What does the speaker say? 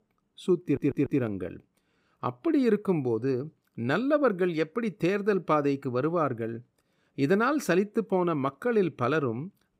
சூத்திரங்கள் அப்படி இருக்கும்போது நல்லவர்கள் எப்படி தேர்தல் பாதைக்கு வருவார்கள் இதனால் சலித்து போன மக்களில் பலரும்